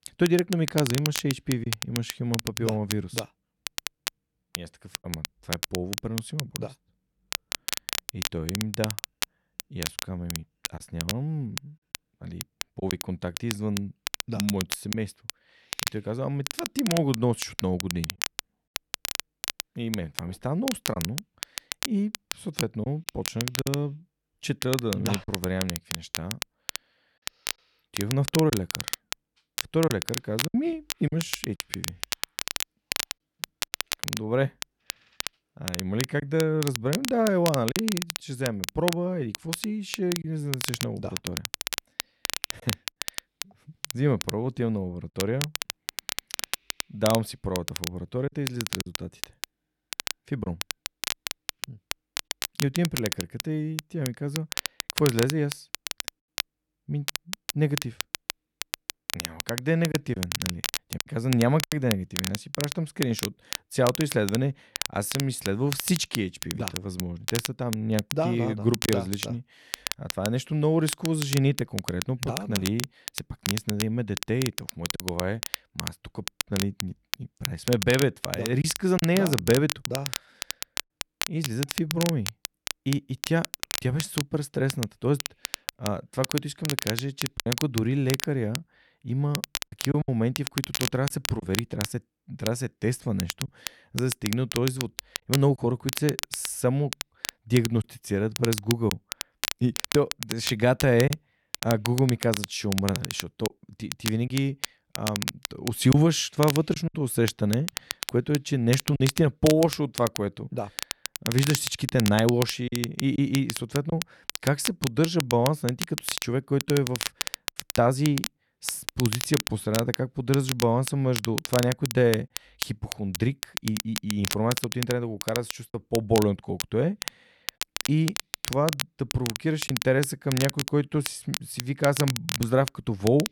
той директно ми каза, имаш HPV, имаш хима да, вирус. Да. И аз такъв, ама това е полупреносима болест. Да. И той ми да. И аз казвам, аз нямам али, полови контакти извън да. моето семейство. И той казва, ами това ти мога да носиш от много години. И мен това ми стана много странно. И съответно почнах да чета, да, да. проверявам някакви неща. Тива на втори лекар. Втори лекар казва, ми имаш HPV. добре. А, има ли как да разберем? Да, ела, нали, ще вземем проба, или какво си, ще ги занесеш на лаборатория. Да. Взима проба, отивам на лаборатория, давам си пробата в лабораторията и излизат резултатите. Фибро. И отивам при лекарката, и тя ми казва, какво излезе и аз. Мин. Негатив. Няма как да е негативен, нали? Тя ми казва, няма как да е негативен. Аз си пращам скриншот. цялото изследване. Аз съм изследвал всички HPV, видите, да. възможни. Те са там, някакви да, да, групи да, различни. Да, да. А това е нещо много рисково за жените, конкретно. Пък, да, да. нали? Все пак, ние сме да имаме дете и то в моята глава е. Ма, аз тук, нали? ни, ни прави сме бебе. Това да. е риска за нея, да. за бебето. Да. И излизат фиброми. И, и тя, тя беше супер стресната. Тоест, а, това, което искам да кажа е, че понякога дори лекаря има такива моменти, в които то трябва да се провери, трябва да се, трябва да се тества нещо, за да стигне от този вот. Има много хора, които се само диагностицират през Google. И то, шегата е, а, Google ми казва, че ще умра. То, ти, ти винаги а, усилваш това вътрешното усещане, което е, че нещо наистина по-лошо от това, което. Да виждаш всичките най-лоши и, и, и съответно как се поддържа баланс, Най-ти като си човек, който е в, в тази позиция по средата, как поддържаш баланса между това някой да е хипохондрик и, и, и информацията от интернет да го кара да се чувства по-болен, отколкото е и това да провокираш интереса към някой, който си, си вика, аз здрав като вол,